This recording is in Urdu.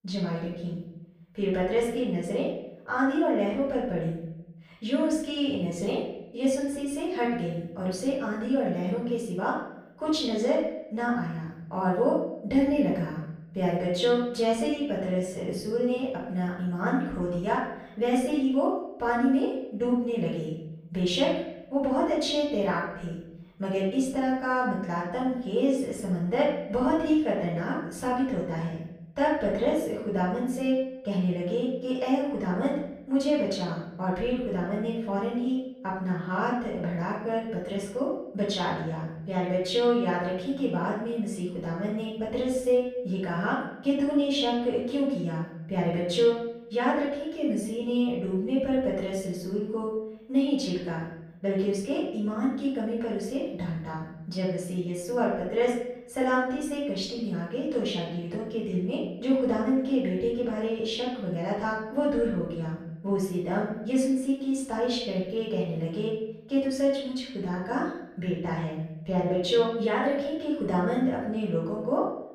جمائی رکھیں پھر پترس کی نظریں آندھی اور لہروں پر پڑیں یوں اس کی نظریں یسمسی سے ہٹ گئیں اور اسے آندھی اور لہروں کے سوا کچھ نظر نہ آیا اور وہ ڈرنے لگا پیارے بچوں جیسے ہی پترس رسول نے اپنا ایمان کھو دیا ویسے ہی وہ پانی میں ڈوبنے لگے بے شک وہ بہت اچھے تیراک تھے مگر اس طرح کا متلاتم خیز سمندر بہت ہی خطرناک ثابت ہوتا ہے تب پترس خداون سے کہنے لگے کہ اے خداون مجھے بچا اور پھر خداون نے فوراً ہی اپنا ہاتھ بڑھا کر پترس کو بچا لیا پیارے بچوں یاد رکھیں کہ بعد میں مسیح خداون نے پترس سے یہ کہا کہ تو نے شک کیوں کیا پیارے بچوں یاد رکھیں کہ مسیح نے ڈوبنے پر پترس رسول کو نہیں چھڑکا بلکہ اس کے ایمان کی کمی پر اسے ڈانٹا جب مسیح یسو اور پترس سلامتی سے کشتی میں آ گئے تو شاگردوں کے دل میں جو خداون کے بیٹے کے بارے شک وغیرہ تھا وہ دور ہو گیا وہ اسی دم یسمسی مسیح کی ستائش کر کے کہنے لگے کہ تو سچ مچ خدا کا بیٹا ہے پیارے بچوں یاد رکھیں کہ خداوند اپنے لوگوں کو